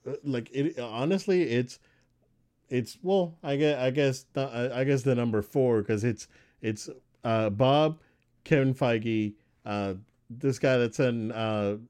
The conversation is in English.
like it honestly it's it's well, I I guess. I guess the, I guess the number four because it's it's uh, Bob, Kevin Feige, uh, this guy that's in